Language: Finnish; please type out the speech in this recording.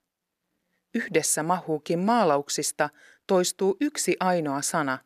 Yhdessä mahuukin maalauksista toistuu yksi ainoa sana.